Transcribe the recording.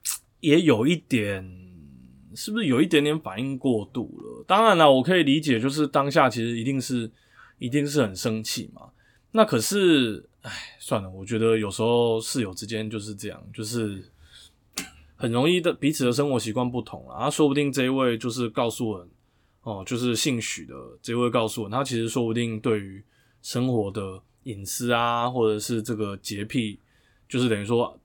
也有一点，是不是有一点点反应过度了？当然了，我可以理解，就是当下其实一定是，一定是很生气嘛。那可是，哎，算了，我觉得有时候室友之间就是这样，就是很容易的彼此的生活习惯不同啦啊他说不定这一位就是告诉我，哦、啊，就是姓许的这一位告诉我，他其实说不定对于生活的隐私啊，或者是这个洁癖，就是等于说。